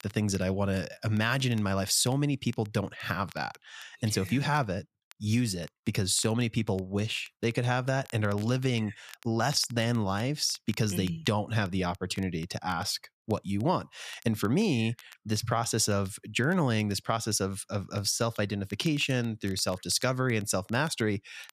the things that I want to imagine in my life. So many people don't have that. And yeah. so if you have it, use it because so many people wish they could have that and are living less than lives because mm. they don't have the opportunity to ask. What you want, and for me, this process of journaling, this process of of, of self identification through self discovery and self mastery,